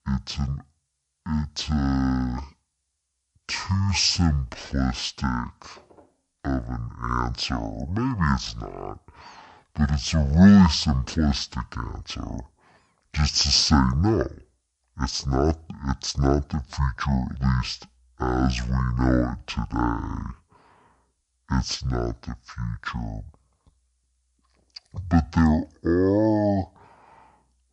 it's an it's a too simplistic of an answer or maybe it's not but it's a really simplistic answer just to say no it's not it's not the future at least as we know it today it's not the future but there are